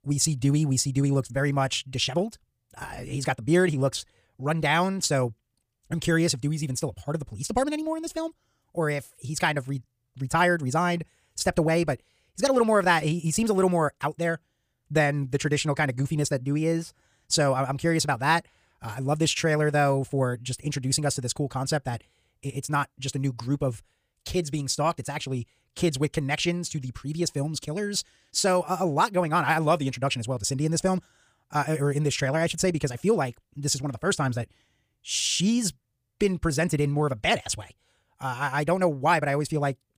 we see Dewey. We see Dewey looks very much disheveled. Uh, he's got the beard. He looks run down. So I'm curious if Dewey's even still a part of the police department anymore in this film or if he's kind of re- retired, resigned, stepped away. But he's got a little more of that. He, he seems a little more out there than the traditional kind of goofiness that Dewey is. So I'm curious about that. Uh, I love this trailer, though, for just introducing us to this cool concept that it, it's not just a new group of kids being stalked. It's actually kids with connections to the previous film's killers. So, uh, a lot going on. I, I love the introduction as well to Cindy in this film, uh, or in this trailer, I should say, because I feel like this is one of the first times that she's been presented in more of a badass way. Uh, I, I don't know why but I always feel like